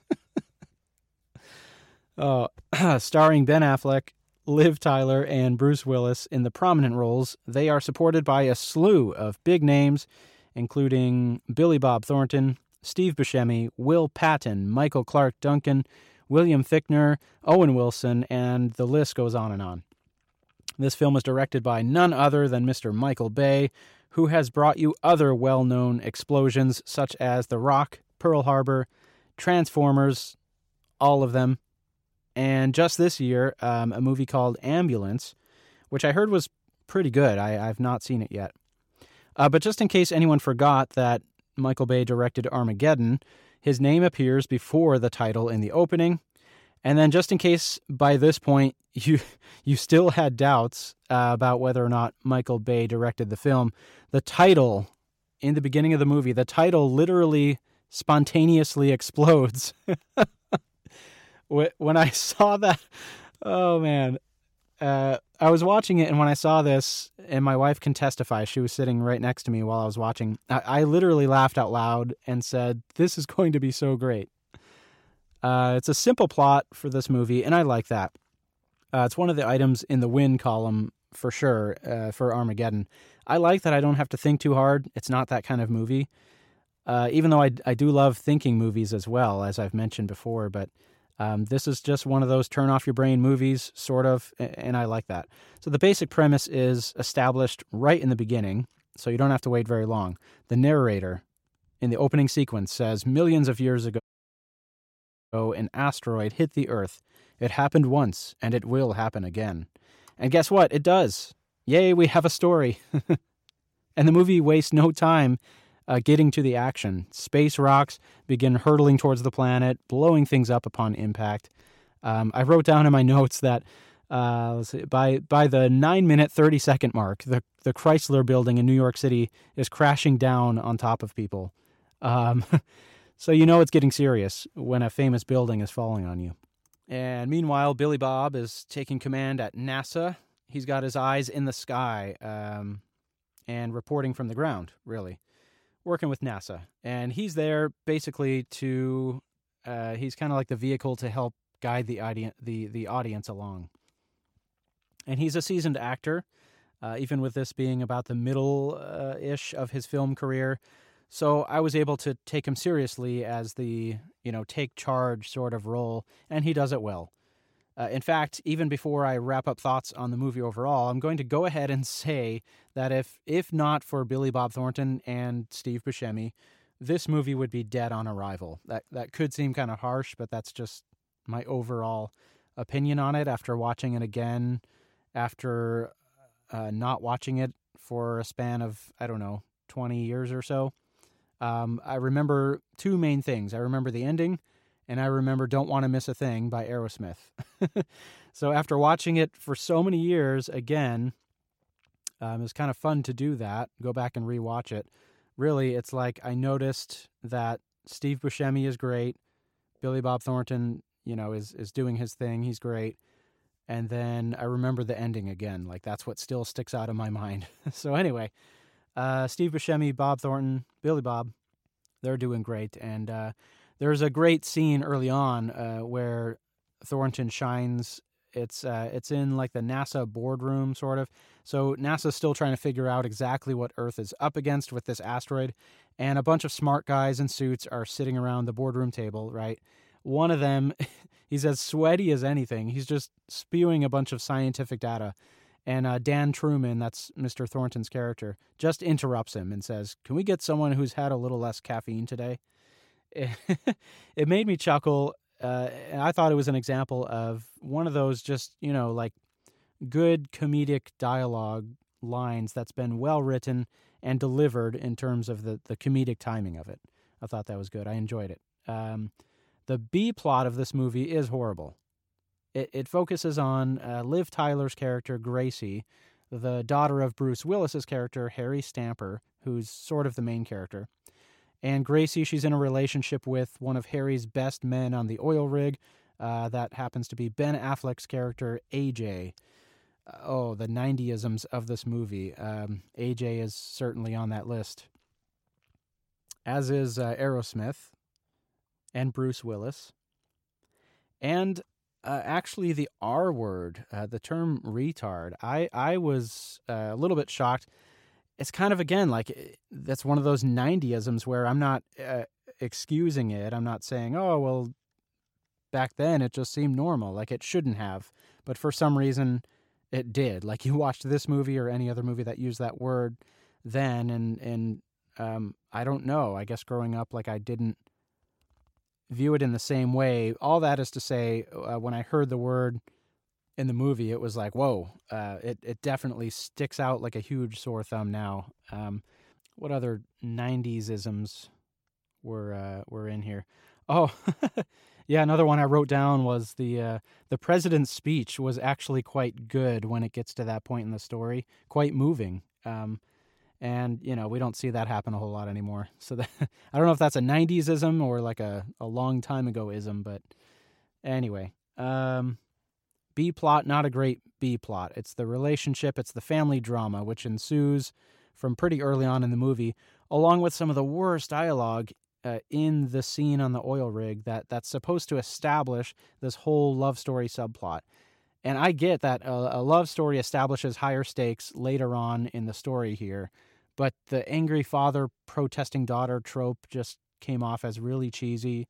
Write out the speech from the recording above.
Uh, starring Ben Affleck, Liv Tyler, and Bruce Willis in the prominent roles, they are supported by a slew of big names, including Billy Bob Thornton, Steve Buscemi, Will Patton, Michael Clark Duncan, William Fichtner, Owen Wilson, and the list goes on and on. This film is directed by none other than Mr. Michael Bay, who has brought you other well-known explosions such as The Rock, Pearl Harbor, Transformers, all of them. And just this year, um, a movie called *Ambulance*, which I heard was pretty good. I, I've not seen it yet, uh, but just in case anyone forgot that Michael Bay directed *Armageddon*, his name appears before the title in the opening. And then, just in case by this point you you still had doubts uh, about whether or not Michael Bay directed the film, the title in the beginning of the movie, the title literally spontaneously explodes. When I saw that, oh man, uh, I was watching it, and when I saw this, and my wife can testify, she was sitting right next to me while I was watching. I, I literally laughed out loud and said, "This is going to be so great." Uh, it's a simple plot for this movie, and I like that. Uh, it's one of the items in the win column for sure uh, for Armageddon. I like that I don't have to think too hard. It's not that kind of movie, uh, even though I I do love thinking movies as well as I've mentioned before, but. Um, this is just one of those turn off your brain movies, sort of, and I like that. So the basic premise is established right in the beginning, so you don't have to wait very long. The narrator in the opening sequence says Millions of years ago, an asteroid hit the Earth. It happened once, and it will happen again. And guess what? It does. Yay, we have a story. and the movie wastes no time uh, getting to the action. Space rocks begin hurtling towards the planet, blowing things up upon impact. Um, I wrote down in my notes that uh, let's see, by by the nine minute thirty second mark, the the Chrysler Building in New York City is crashing down on top of people. Um, so you know it's getting serious when a famous building is falling on you. And meanwhile, Billy Bob is taking command at NASA. He's got his eyes in the sky um, and reporting from the ground, really working with NASA. And he's there basically to uh, he's kind of like the vehicle to help guide the the audience along. And he's a seasoned actor, uh, even with this being about the middle uh, ish of his film career. So I was able to take him seriously as the, you know, take charge sort of role and he does it well. Uh, in fact, even before I wrap up thoughts on the movie overall, I'm going to go ahead and say that if if not for Billy Bob Thornton and Steve Buscemi, this movie would be dead on arrival. That that could seem kind of harsh, but that's just my overall opinion on it after watching it again, after uh, not watching it for a span of I don't know twenty years or so, um, I remember two main things. I remember the ending, and I remember "Don't Want to Miss a Thing" by Aerosmith. so after watching it for so many years again, um, it was kind of fun to do that—go back and rewatch it. Really, it's like I noticed that Steve Buscemi is great, Billy Bob Thornton you know is is doing his thing he's great and then i remember the ending again like that's what still sticks out of my mind so anyway uh Steve Buscemi Bob Thornton Billy Bob they're doing great and uh there's a great scene early on uh, where Thornton shines it's uh it's in like the NASA boardroom sort of so NASA's still trying to figure out exactly what earth is up against with this asteroid and a bunch of smart guys in suits are sitting around the boardroom table right one of them he's as sweaty as anything he's just spewing a bunch of scientific data, and uh, Dan Truman, that's Mr. Thornton's character, just interrupts him and says, "Can we get someone who's had a little less caffeine today?" It, it made me chuckle uh I thought it was an example of one of those just you know like good comedic dialogue lines that's been well written and delivered in terms of the the comedic timing of it. I thought that was good. I enjoyed it um the B plot of this movie is horrible. It, it focuses on uh, Liv Tyler's character Gracie, the daughter of Bruce Willis's character Harry Stamper, who's sort of the main character. And Gracie, she's in a relationship with one of Harry's best men on the oil rig, uh, that happens to be Ben Affleck's character AJ. Oh, the 90 isms of this movie. Um, AJ is certainly on that list, as is uh, Aerosmith. And Bruce Willis, and uh, actually the R word, uh, the term "retard." I I was uh, a little bit shocked. It's kind of again like it, that's one of those 90 isms where I'm not uh, excusing it. I'm not saying, oh well, back then it just seemed normal, like it shouldn't have. But for some reason, it did. Like you watched this movie or any other movie that used that word then, and and um, I don't know. I guess growing up, like I didn't view it in the same way. All that is to say, uh, when I heard the word in the movie, it was like, whoa. Uh it it definitely sticks out like a huge sore thumb now. Um what other nineties isms were uh were in here? Oh yeah, another one I wrote down was the uh the president's speech was actually quite good when it gets to that point in the story. Quite moving. Um and you know we don't see that happen a whole lot anymore so that, i don't know if that's a 90s ism or like a, a long time ago ism but anyway um b plot not a great b plot it's the relationship it's the family drama which ensues from pretty early on in the movie along with some of the worst dialogue uh, in the scene on the oil rig that that's supposed to establish this whole love story subplot and i get that a love story establishes higher stakes later on in the story here, but the angry father protesting daughter trope just came off as really cheesy,